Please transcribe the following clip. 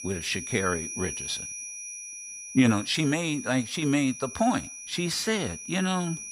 with Shakari Richardson. You know, she made like she made the point. She said, "You know,